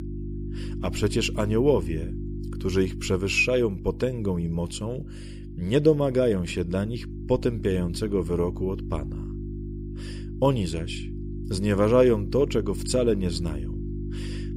A przecież aniołowie, którzy ich przewyższają potęgą i mocą, nie domagają się dla nich potępiającego wyroku od Pana. Oni zaś znieważają to, czego wcale nie znają.